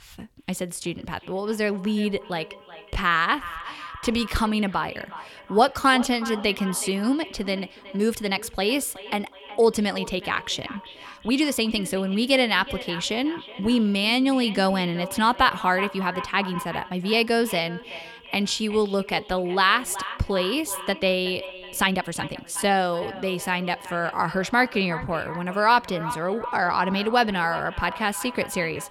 I said student path. But what was their lead like? Path to becoming a buyer. What content did they consume to then move to the next place and ultimately take action? We do the same thing. So when we get an application, we manually go in, and it's not that hard if you have the tagging set up. My VA goes in, and she will look at the last place that they signed up for something. So they signed up for our Hirsch marketing report, or one of our opt-ins, or our automated webinar, or our podcast secret series.